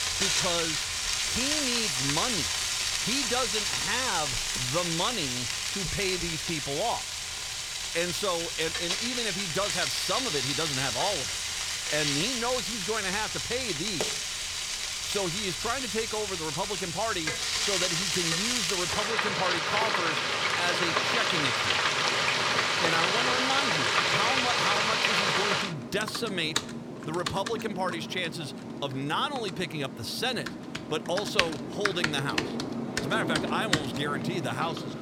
because he needs money. He doesn't have the money to pay these people off. And so and, and even if he does have some of it, he doesn't have all of it. And he knows he's going to have to pay these. So he is trying to take over the Republican Party so that he can use the Republican Party coffers as a checking account. And I want to remind you how much how much this is going to decimate the Republican Party's chances of not only picking up the Senate but also holding the house as a matter of fact i almost guarantee the house is